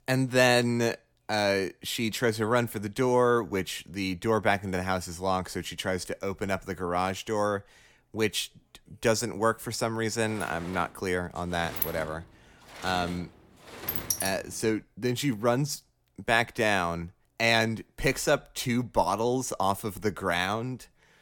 and then uh, she tries to run for the door, which the door back into the house is locked. So she tries to open up the garage door, which doesn't work for some reason. I'm not clear on that, whatever. Um, uh, so then she runs back down and picks up two bottles off of the ground.